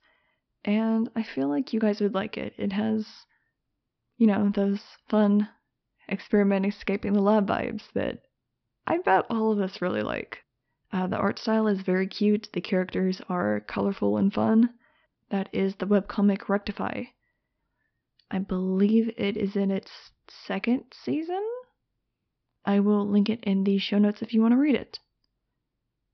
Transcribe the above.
and I feel like you guys would like it. It has, you know, those fun experiment escaping the lab vibes that I bet all of us really like. Uh, the art style is very cute, the characters are colorful and fun. That is the webcomic Rectify. I believe it is in its second season. I will link it in the show notes if you want to read it.